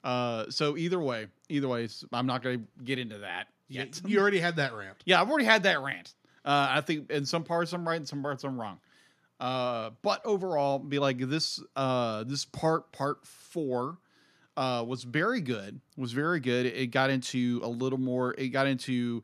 Uh so either way, either way I'm not gonna get into that yet. Yeah, you already had that rant. Yeah, I've already had that rant. Uh I think in some parts I'm right and some parts I'm wrong. Uh but overall, be like this uh this part part four uh was very good. Was very good. It got into a little more it got into